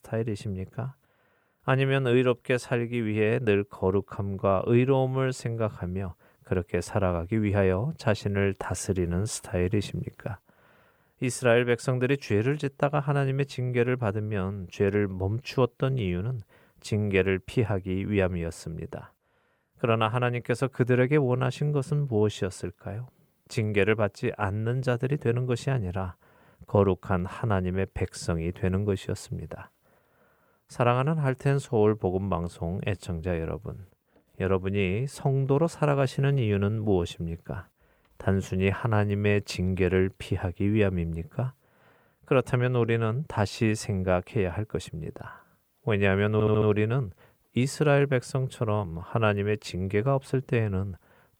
아니면 의롭게 살기 위해 늘 거룩함과 의로움을 생각하며 그렇게 살아가기 위하여 자신을 다스리는 스타일이십니까? 이스라엘 백성들이 죄를 짓다가 하나님의 징계를 받으면 죄를 멈추었던 이유는 징계를 피하기 위함이었습니다. 그러나 하나님께서 그들에게 원하신 것은 무엇이었을까요? 징계를 받지 않는 자들이 되는 것이 아니라 거룩한 하나님의 백성이 되는 것이었습니다. 사랑하는 할텐 서울 복음 방송 애청자 여러분, 여러분이 성도로 살아가시는 이유는 무엇입니까? 단순히 하나님의 징계를 피하기 위함입니까? 그렇다면 우리는 다시 생각해야 할 것입니다. 왜냐하면 우리는 이스라엘 백성처럼 하나님의 징계가 없을 때에는